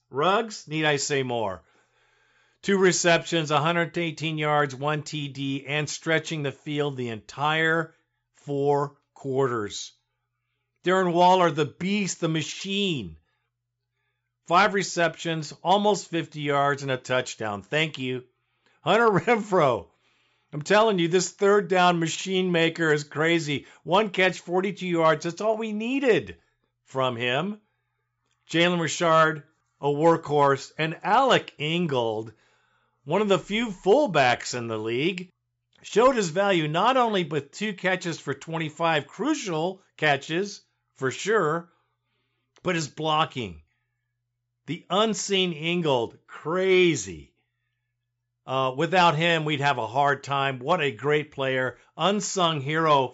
Rugs, need I say more? Two receptions, 118 yards, one TD, and stretching the field the entire four quarters. Darren Waller, the beast, the machine. Five receptions, almost 50 yards, and a touchdown. Thank you. Hunter Renfro. I'm telling you, this third down machine maker is crazy. One catch, 42 yards. That's all we needed from him. Jalen Richard, a workhorse, and Alec Ingold, one of the few fullbacks in the league, showed his value not only with two catches for 25 crucial catches, for sure, but his blocking. The unseen Ingold, crazy. Uh, without him, we'd have a hard time. What a great player. Unsung hero